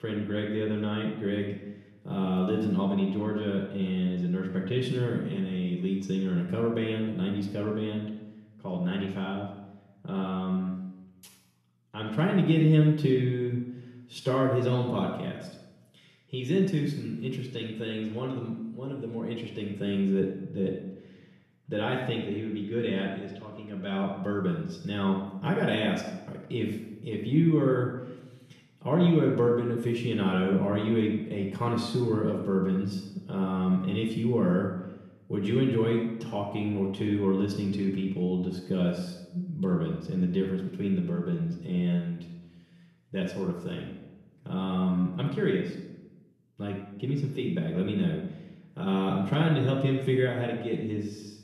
Greg the other night. Greg uh, lives in Albany, Georgia, and is a nurse practitioner and a lead singer in a cover band, a '90s cover band called '95. Um, I'm trying to get him to start his own podcast. He's into some interesting things. One of the one of the more interesting things that that that I think that he would be good at is talking about bourbons. Now, I got to ask, if if you were, are you a bourbon aficionado? Are you a, a connoisseur of bourbons? Um, and if you were, would you enjoy talking or to or listening to people discuss bourbons and the difference between the bourbons and that sort of thing? Um, I'm curious. Like, give me some feedback. Let me know. Uh, I'm trying to help him figure out how to get his,